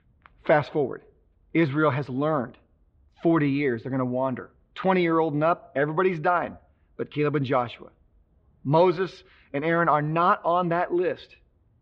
Fast forward, Israel has learned 40 years, they're gonna wander. 20 year old and up, everybody's dying, but Caleb and Joshua. Moses and Aaron are not on that list.